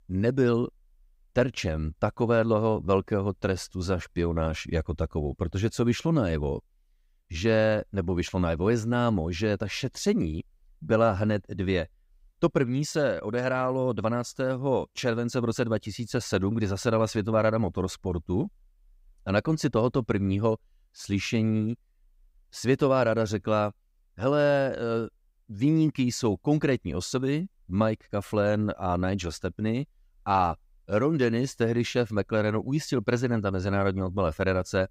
nebyl terčem takového velkého trestu za špionáž jako takovou. Protože co vyšlo na jevo, že, nebo vyšlo na je známo, že ta šetření byla hned dvě. To první se odehrálo 12. července v roce 2007, kdy zasedala Světová rada motorsportu a na konci tohoto prvního slyšení Světová rada řekla, hele, výmínky jsou konkrétní osoby, Mike Coughlan a Nigel Stepney a Ron Dennis, tehdy šéf McLarenu, ujistil prezidenta Mezinárodního odbale Federace,